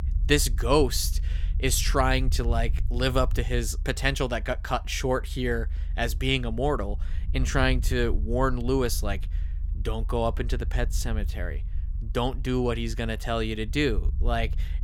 this ghost is trying to like live up to his potential that got cut short here as being immortal in trying to warn Lewis, like, don't go up into the pet cemetery, don't do what he's gonna tell you to do, like,